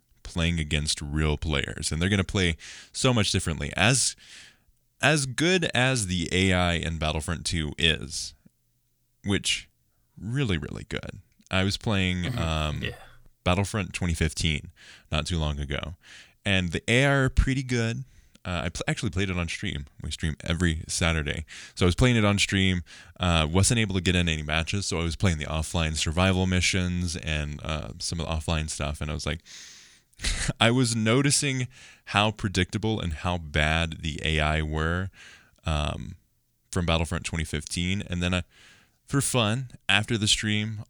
playing against real players, and they're gonna play so much differently. As as good as the AI in Battlefront Two is, which really really good. I was playing. Um, yeah battlefront 2015 not too long ago and the ai are pretty good uh, i pl- actually played it on stream we stream every saturday so i was playing it on stream uh, wasn't able to get in any matches so i was playing the offline survival missions and uh, some of the offline stuff and i was like i was noticing how predictable and how bad the ai were um, from battlefront 2015 and then i for fun after the stream